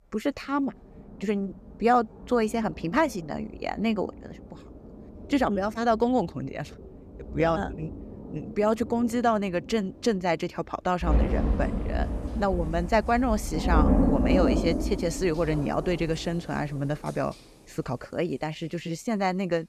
不是他嘛，就是你不要做一些很评判性的语言，那个我觉得是不好的，至少不要发到公共空间上，也不要嗯,嗯不要去攻击到那个正正在这条跑道上的人本人。那我们在观众席上，我们有一些窃窃私语或者你要对这个生存啊什么的发表思考可以，但是就是现在那个